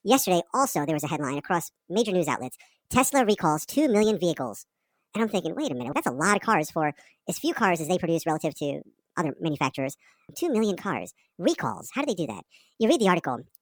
Yesterday, also, there was a headline across major news outlets Tesla recalls 2 million vehicles. And I'm thinking, wait a minute, well, that's a lot of cars for as few cars as they produce relative to other manufacturers. 2 million cars. Recalls, how do they do that? You read the article,